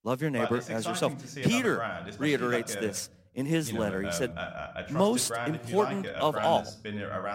Love your neighbor as yourself. Peter reiterates this in his letter. He said, most important of all,